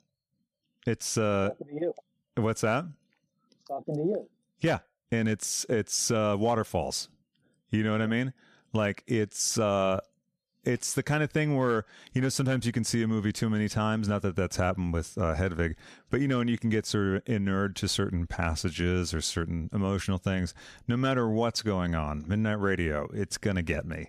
it's uh what's that I'm talking to you yeah and it's it's uh waterfalls you know what I mean? Like it's uh, it's the kind of thing where you know sometimes you can see a movie too many times. Not that that's happened with uh, Hedvig, but you know, and you can get sort of inured to certain passages or certain emotional things. No matter what's going on, Midnight Radio, it's gonna get me